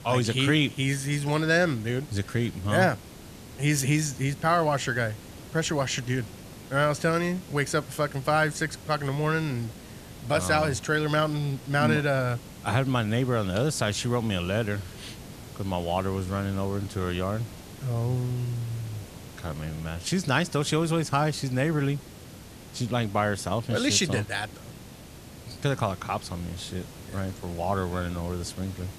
like he's a he, creep he's he's one of them dude he's a creep huh? yeah he's he's he's power washer guy pressure washer dude you know what i was telling you wakes up at fucking 5 6 o'clock in the morning and busts uh, out his trailer mountain mounted uh i had my neighbor on the other side she wrote me a letter my water was running over into her yard Oh, kind of made me mad. She's nice though, she always weighs high. She's neighborly, she's like by herself. And at shit, least she so. did that though. Could have called the cops on me and shit yeah. right for water running yeah. over the sprinkler.